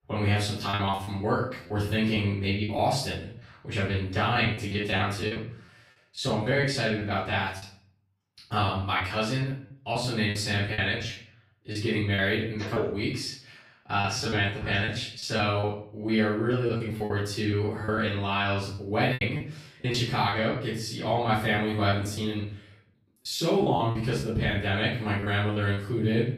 when we have some time off from work. We're thinking maybe Austin, which I've been dying to get down to. So I'm very excited about that. Um, my cousin, also named Sam Panich, is getting married in a couple weeks. Uh, Samantha Panich. So we are really looking forward to her and Lyle's wedding in Chicago. Get to see all my family who I haven't seen in so long because of the pandemic, my grandmother included.